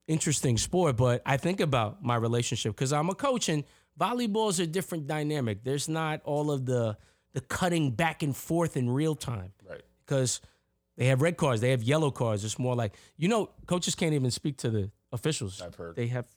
interesting sport. But I think about my relationship, because I'm a coach and volleyball's a different dynamic. There's not all of the the cutting back and forth in real time, right? Because they have red cars, they have yellow cars. It's more like you know, coaches can't even speak to the officials. I've heard they have